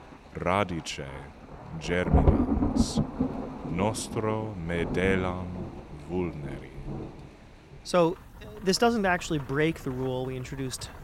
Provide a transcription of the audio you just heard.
radice germinans, nostro medelam vulneri. So this doesn't actually break the rule we introduced